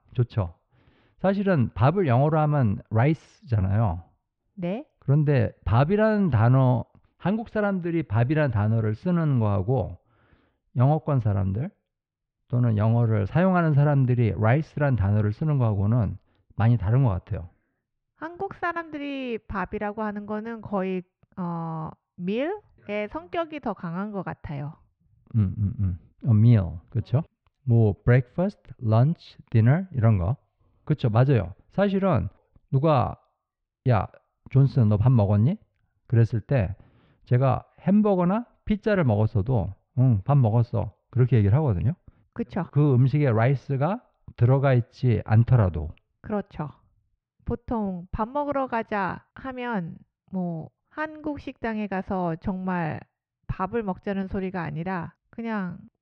좋죠. 사실은 밥을 영어로 하면 rice잖아요. 네? 그런데 밥이라는 단어 한국 사람들이 밥이라는 단어를 쓰는 거하고 영어권 사람들 또는 영어를 사용하는 사람들이 rice라는 단어를 쓰는 거하고는 많이 다른 거 같아요. 한국 사람들이 밥이라고 하는 거는 거의 밀의 어, 성격이 더 강한 거 같아요. 음, 음, 음. A meal. 그렇죠? 뭐 breakfast, lunch, dinner 이런 거. 그렇죠, 맞아요. 사실은 누가 야 존슨 너밥 먹었니? 그랬을 때 제가 햄버거나 피자를 먹었어도 응, 밥 먹었어. 그렇게 얘기를 하거든요. 그렇죠. 그 음식에 라이스가 들어가 있지 않더라도. 그렇죠. 보통 밥 먹으러 가자 하면 뭐 한국 식당에 가서 정말 밥을 먹자는 소리가 아니라 그냥